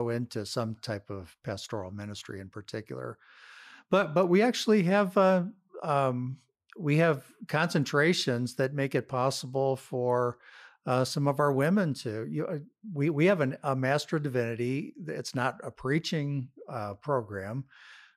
into some type of pastoral ministry in particular but but we actually have uh um we have concentrations that make it possible for uh, some of our women too. you, we we have an, a master of divinity. It's not a preaching uh, program,